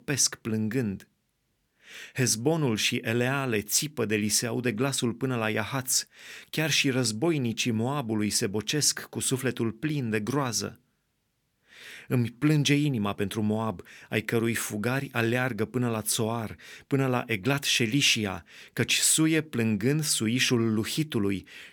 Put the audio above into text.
plângând. Hezbonul și eleale țipă de li se glasul până la iahați, chiar și războinicii moabului se bocesc cu sufletul plin de groază îmi plânge inima pentru Moab, ai cărui fugari aleargă până la țoar, până la eglat șelișia, căci suie plângând suișul luhitului